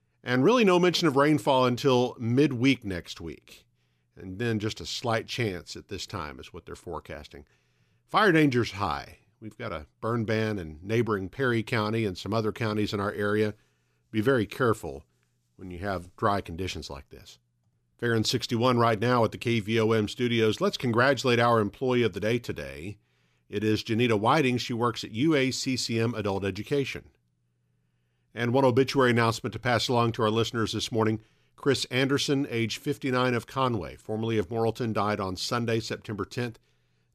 and really no mention of rainfall until midweek next week. And then just a slight chance at this time is what they're forecasting. Fire danger is high. We've got a burn ban in neighboring Perry County and some other counties in our area. Be very careful when you have dry conditions like this. Farron 61 right now at the KVOM studios. Let's congratulate our employee of the day today. It is Janita Whiting. She works at UACCM Adult Education. And one obituary announcement to pass along to our listeners this morning. Chris Anderson, age 59, of Conway, formerly of Moralton, died on Sunday, September 10th.